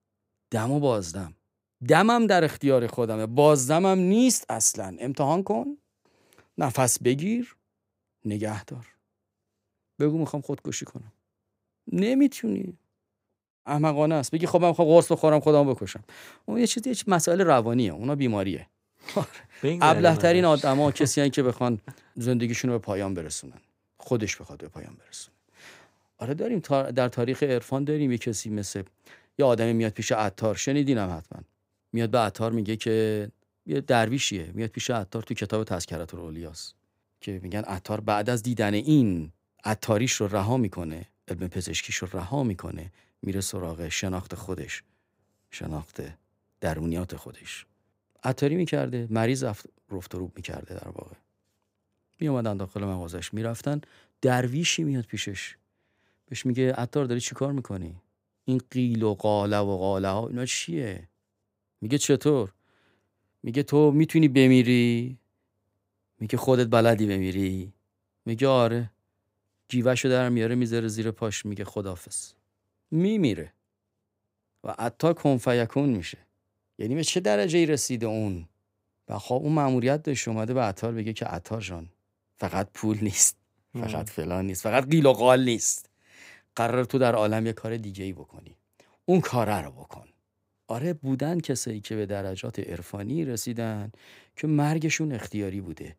دم و بازدم دمم در اختیار خودمه بازدمم نیست اصلا امتحان کن نفس بگیر نگهدار بگو میخوام خودکشی کنم نمیتونی احمقانه است بگی خب من میخوام قرص بخورم خدا بکشم اون یه چیزی یه چیز مسئله روانیه اونا بیماریه ابله ترین آدما کسی که بخوان زندگیشون رو به پایان برسونن خودش بخواد به پایان برسونه آره داریم تار در تاریخ عرفان داریم یه کسی مثل یه آدمی میاد پیش عطار شنیدینم حتما میاد به عطار میگه که یه درویشیه میاد پیش عطار تو کتاب تذکرات که میگن عطار بعد از دیدن این عطاریش رو رها میکنه علم پزشکیش رو رها میکنه میره سراغ شناخت خودش شناخت درونیات خودش عطاری میکرده مریض رفت رفت و روب میکرده در واقع میامدن داخل مغازش میرفتن درویشی میاد پیشش بهش میگه عطار داری چیکار میکنی این قیل و قاله و قاله ها اینا چیه میگه چطور میگه تو میتونی بمیری میگه خودت بلدی بمیری میگه آره جیواشو در میاره میذاره زیر پاش میگه خدافز میمیره و اتا کنفیکون میشه یعنی به چه درجه ای رسیده اون و خب اون معمولیت داشت اومده به اتار بگه که اتار جان فقط پول نیست فقط فلان نیست فقط قیل و قال نیست قرار تو در عالم یه کار دیگه ای بکنی اون کار رو بکن آره بودن کسایی که به درجات ارفانی رسیدن که مرگشون اختیاری بوده